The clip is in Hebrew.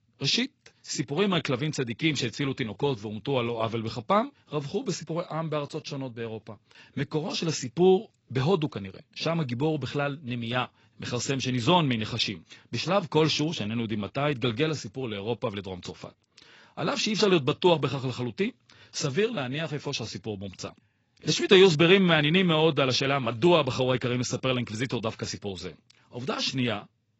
ראשית, סיפורים על כלבים צדיקים שהצילו תינוקות והומתו על לא עוול בכפם, רווחו בסיפורי עם בארצות שונות באירופה. מקורו של הסיפור בהודו כנראה, שם הגיבור הוא בכלל נמייה, מכרסם שניזון מנחשים. בשלב כלשהו, שאיננו יודעים מתי, התגלגל הסיפור לאירופה ולדרום צרפת. על אף שאי אפשר להיות בטוח בכך לחלוטין, סביר להניח איפה שהסיפור מומצא. לשמיט היו הסברים מעניינים מאוד על השאלה מדוע בחרו העיקרים לספר לאינקוויזיטור דווקא סיפור זה. העובדה השנייה,